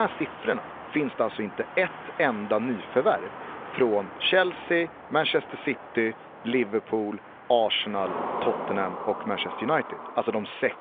siffrorna finns det alltså inte ett enda nyförvärv från Chelsea, Manchester City, Liverpool, Arsenal, Tottenham och Manchester United. Alltså de